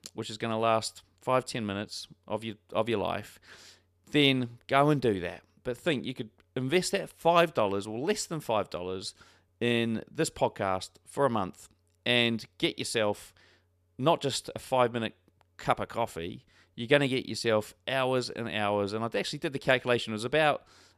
which is going to last five ten minutes of your of your life, then go and do that. But think you could invest that five dollars or less than five dollars in this podcast for a month. And get yourself not just a five minute cup of coffee, you're going to get yourself hours and hours. And I actually did the calculation, it was about,